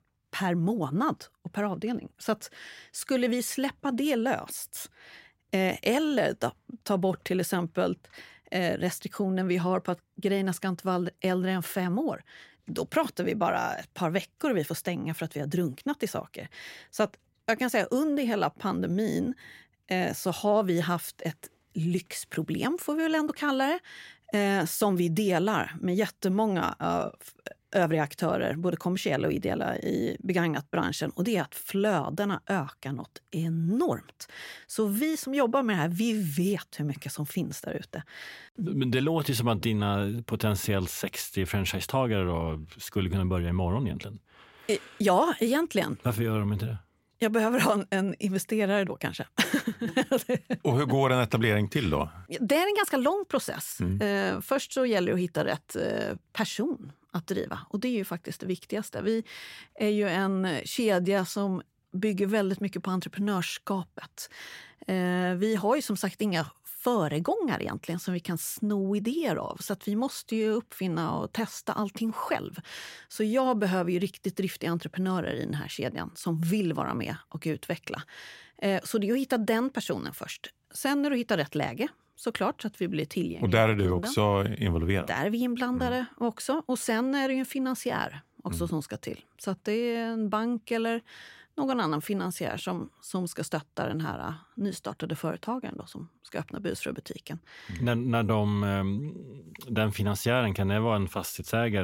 per månad och per avdelning. Så att, skulle vi släppa det löst eh, eller ta bort till exempel eh, restriktionen vi har på att grejerna ska inte vara äldre än fem år. Då pratar vi bara ett par veckor och vi får stänga för att vi har drunknat i saker. Så att jag kan säga under hela pandemin eh, så har vi haft ett lyxproblem får vi väl ändå kalla det, eh, som vi delar med jättemånga uh, övriga aktörer, både kommersiella och ideella, i begagnat branschen och det är att flödena ökar något enormt. Så vi som jobbar med det här, vi vet hur mycket som finns där ute. Men det låter ju som att dina potentiellt 60 franchise-tagare då skulle kunna börja imorgon egentligen? Ja, egentligen. Varför gör de inte det? Jag behöver ha en investerare då. kanske. Och Hur går en etablering till? då? Det är en ganska lång process. Mm. Först så gäller det att hitta rätt person att driva. Och det är ju faktiskt det är faktiskt viktigaste. ju Vi är ju en kedja som bygger väldigt mycket på entreprenörskapet. Vi har ju som sagt inga föregångar egentligen som vi kan sno idéer av. Så att vi måste ju uppfinna och testa allting själv. Så jag behöver ju riktigt driftiga entreprenörer i den här kedjan som vill vara med och utveckla. Eh, så det är ju att hitta den personen först. Sen är det att hitta rätt läge såklart så att vi blir tillgängliga. Och där är du också involverad? Där är vi inblandade mm. också. Och sen är det ju en finansiär. Också som ska till. Så att det är en bank eller någon annan finansiär som, som ska stötta den här nystartade företagaren som ska öppna När, när de, Den finansiären, kan det vara en